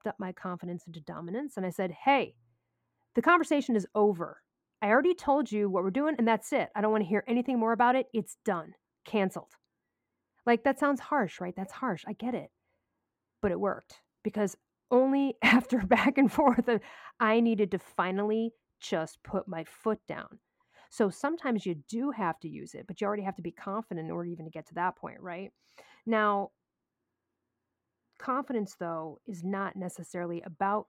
up my confidence into dominance and I said, hey, the conversation is over. I already told you what we're doing and that's it. I don't want to hear anything more about it. It's done, canceled. Like that sounds harsh, right? That's harsh. I get it. But it worked because only after back and forth, I needed to finally just put my foot down. So sometimes you do have to use it, but you already have to be confident in order even to get to that point, right? Now, confidence, though, is not necessarily about